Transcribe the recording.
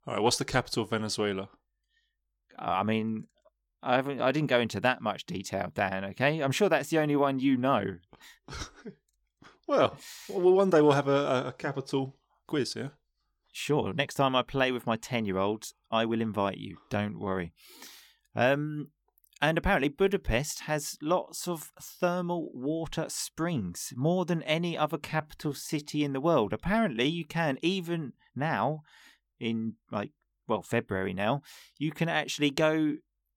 All right. What's the capital of Venezuela? I mean, I, haven't, I didn't go into that much detail, Dan. Okay. I'm sure that's the only one you know. well, well, one day we'll have a, a capital quiz, yeah? Sure, next time I play with my 10 year olds, I will invite you. Don't worry. Um, and apparently, Budapest has lots of thermal water springs more than any other capital city in the world. Apparently, you can even now, in like well, February now, you can actually go